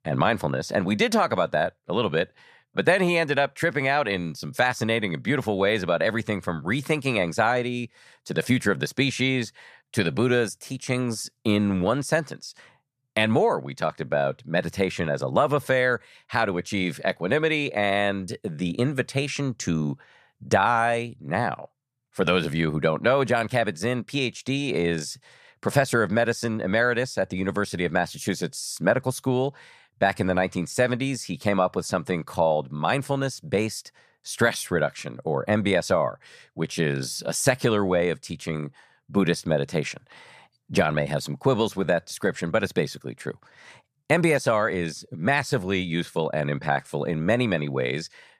and mindfulness. And we did talk about that a little bit, but then he ended up tripping out in some fascinating and beautiful ways about everything from rethinking anxiety to the future of the species to the Buddha's teachings in one sentence and more. We talked about meditation as a love affair, how to achieve equanimity, and the invitation to die now. For those of you who don't know, John Kabat Zinn, PhD, is professor of medicine emeritus at the University of Massachusetts Medical School. Back in the 1970s, he came up with something called mindfulness based stress reduction, or MBSR, which is a secular way of teaching Buddhist meditation. John may have some quibbles with that description, but it's basically true. MBSR is massively useful and impactful in many, many ways.